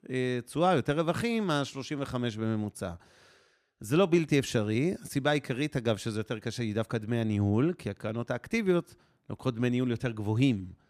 תשואה, eh, יותר רווחים מה-35 בממוצע. זה לא בלתי אפשרי. הסיבה העיקרית, אגב, שזה יותר קשה היא דווקא דמי הניהול, כי הקרנות האקטיביות לוקחות דמי ניהול יותר גבוהים